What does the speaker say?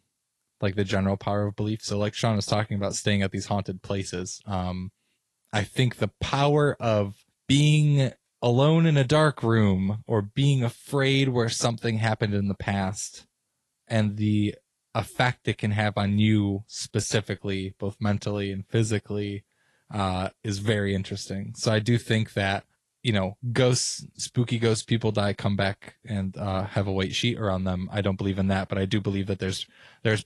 like the general power of belief. So, like, Sean was talking about staying at these haunted places. Um, I think the power of being alone in a dark room or being afraid where something happened in the past and the effect it can have on you specifically both mentally and physically uh, is very interesting so i do think that you know ghosts spooky ghosts people die come back and uh, have a white sheet around them i don't believe in that but i do believe that there's there's